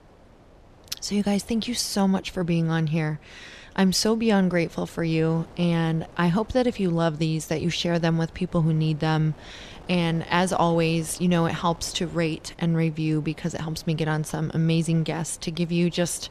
so you guys thank you so much for being on here i'm so beyond grateful for you and i hope that if you love these that you share them with people who need them and as always you know it helps to rate and review because it helps me get on some amazing guests to give you just